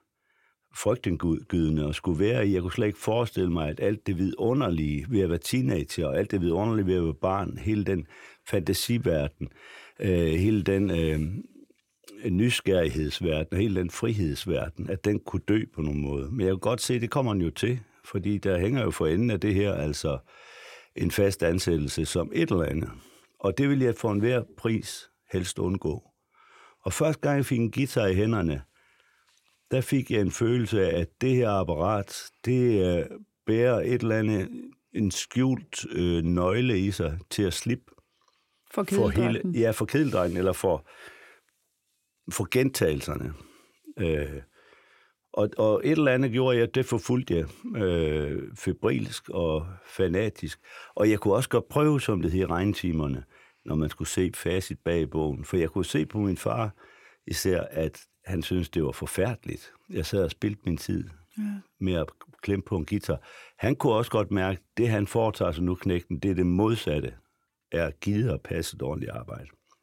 øh, Guden, og skulle være i. Jeg kunne slet ikke forestille mig, at alt det vidunderlige ved at være teenager, og alt det vidunderlige ved at være barn, hele den fantasiverden, øh, hele den øh, nysgerrighedsverden, og hele den frihedsverden, at den kunne dø på nogen måde. Men jeg kunne godt se, at det kommer den jo til. Fordi der hænger jo for enden af det her altså en fast ansættelse som et eller andet. Og det vil jeg for en enhver pris helst undgå. Og første gang jeg fik en guitar i hænderne, der fik jeg en følelse af, at det her apparat, det uh, bærer et eller andet en skjult uh, nøgle i sig til at slippe. For kædeldrækken? Ja, for eller for, for gentagelserne. Uh, og, et eller andet gjorde jeg, det forfulgte jeg øh, febrilsk og fanatisk. Og jeg kunne også godt prøve, som det hedder regntimerne, når man skulle se facit bag bogen. For jeg kunne se på min far, især at han syntes, det var forfærdeligt. Jeg sad og min tid ja. med at klemme på en guitar. Han kunne også godt mærke, at det han foretager sig nu, knægten, det er det modsatte er givet at give og passe et ordentligt arbejde.